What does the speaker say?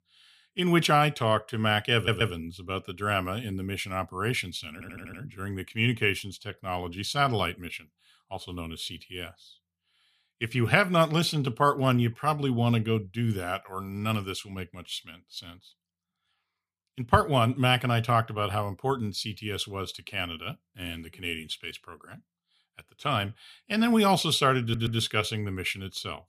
in which I talk to Mac Evans about the drama in the Mission Operations Center during the Communications Technology Satellite mission, also known as CTS. If you have not listened to part 1, you probably want to go do that or none of this will make much sense. In part 1, Mac and I talked about how important CTS was to Canada and the Canadian Space Program at the time and then we also started discussing the mission